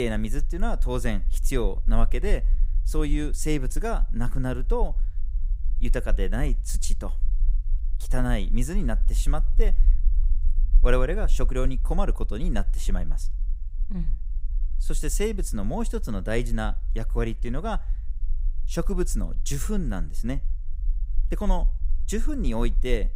いな水っていうのは当然必要なわけでそういう生物がなくなると豊かでない土と汚い水になってしまって我々が食料に困ることになってしまいます。うんそして生物のもう一つの大事な役割っていうのが植物の受粉なんですねでこの受粉において